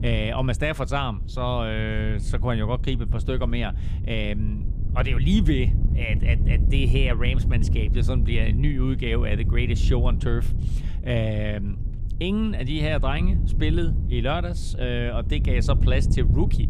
og med Staffords arm, så, uh, så kunne han jo godt gribe et par stykker mere. Uh, og det er jo lige ved, at, at, at det her Rams-mandskab, det sådan bliver en ny udgave af The Greatest Show on Turf. Uh, ingen af de her drenge spillede i lørdags, uh, og det gav så plads til rookie